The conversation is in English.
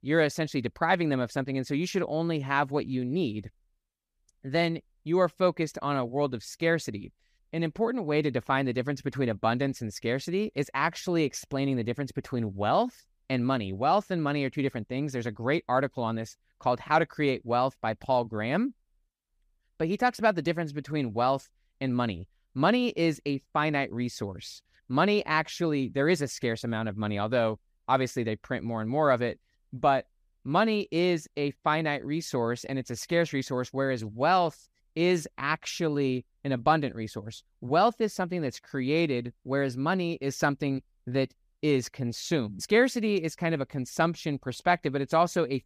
you're essentially depriving them of something. And so you should only have what you need, then you are focused on a world of scarcity. An important way to define the difference between abundance and scarcity is actually explaining the difference between wealth and money. Wealth and money are two different things. There's a great article on this called How to Create Wealth by Paul Graham. But he talks about the difference between wealth and money. Money is a finite resource. Money actually, there is a scarce amount of money, although obviously they print more and more of it. But money is a finite resource and it's a scarce resource, whereas wealth is actually. An abundant resource. Wealth is something that's created, whereas money is something that is consumed. Scarcity is kind of a consumption perspective, but it's also a